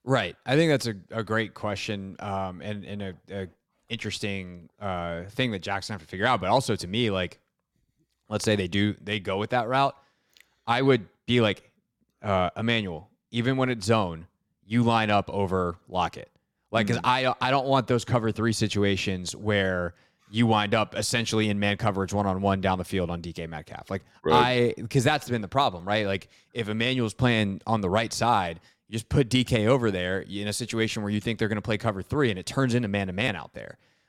right I think that's a, a great question um and an a, a interesting uh thing that Jackson have to figure out but also to me like let's say they do they go with that route I would be like, uh, Emmanuel, even when it's zone, you line up over Lockett. Like, because I, I don't want those cover three situations where you wind up essentially in man coverage one on one down the field on DK Metcalf. Like, really? I, because that's been the problem, right? Like, if Emmanuel's playing on the right side, you just put DK over there in a situation where you think they're going to play cover three and it turns into man to man out there,